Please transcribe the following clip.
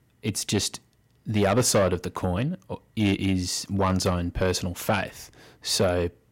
It's just the other side of the coin is one's own personal faith. So,